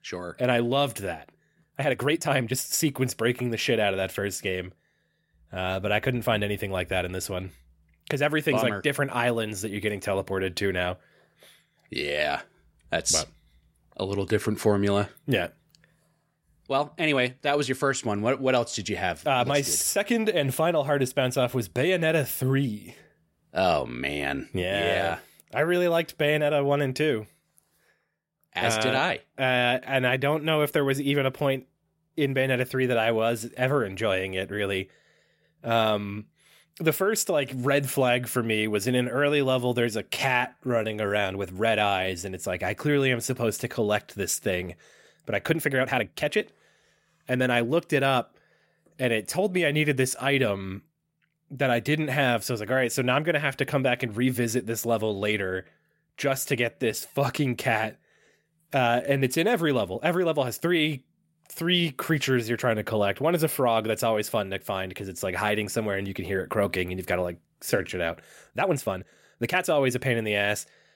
Sure. And I loved that. I had a great time just sequence breaking the shit out of that first game. Uh, but I couldn't find anything like that in this one. Because everything's Bummer. like different islands that you're getting teleported to now. Yeah. That's but. a little different formula. Yeah. Well, anyway, that was your first one. What what else did you have? Uh, my second and final hardest bounce off was Bayonetta three. Oh man, yeah, yeah. I really liked Bayonetta one and two. As uh, did I, uh, and I don't know if there was even a point in Bayonetta three that I was ever enjoying it. Really, um, the first like red flag for me was in an early level. There's a cat running around with red eyes, and it's like I clearly am supposed to collect this thing. But I couldn't figure out how to catch it, and then I looked it up, and it told me I needed this item that I didn't have. So I was like, "All right, so now I'm going to have to come back and revisit this level later just to get this fucking cat." Uh, and it's in every level. Every level has three three creatures you're trying to collect. One is a frog that's always fun to find because it's like hiding somewhere and you can hear it croaking, and you've got to like search it out. That one's fun. The cat's always a pain in the ass.